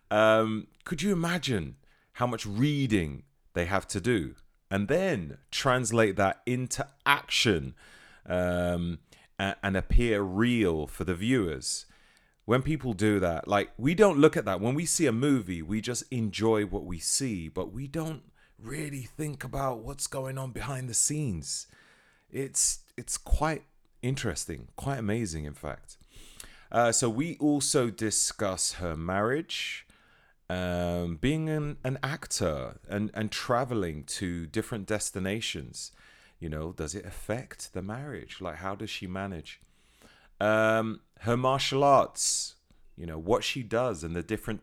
could you imagine how much reading they have to do? and then translate that into action um, and, and appear real for the viewers when people do that like we don't look at that when we see a movie we just enjoy what we see but we don't really think about what's going on behind the scenes it's it's quite interesting quite amazing in fact uh, so we also discuss her marriage um, being an, an actor and, and travelling to different destinations you know does it affect the marriage like how does she manage um, her martial arts you know what she does and the different